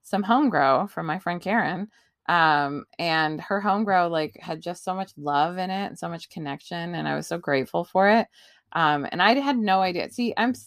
some home grow from my friend Karen. Um, and her home grow like had just so much love in it and so much connection, and I was so grateful for it. Um, and I had no idea. See, I'm